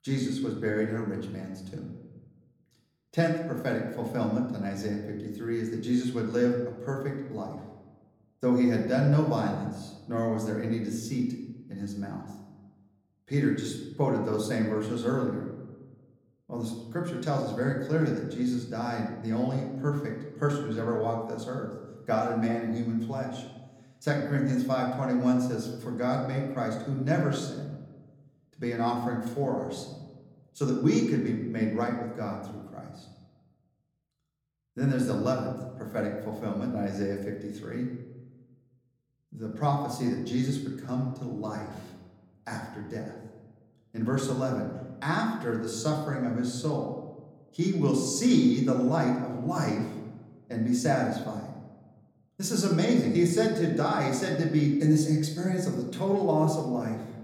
Jesus was buried in a rich man's tomb. Tenth prophetic fulfillment on Isaiah 53 is that Jesus would live a perfect life. Though he had done no violence, nor was there any deceit in his mouth. Peter just quoted those same verses earlier. Well, the scripture tells us very clearly that Jesus died the only perfect person who's ever walked this earth, God and man and human flesh. 2 Corinthians 5.21 says, For God made Christ, who never sinned, to be an offering for our sin. So that we could be made right with God through Christ. Then there's the 11th prophetic fulfillment, Isaiah 53, the prophecy that Jesus would come to life after death. In verse 11, after the suffering of his soul, he will see the light of life and be satisfied. This is amazing. He is said to die, he's said to be in this experience of the total loss of life.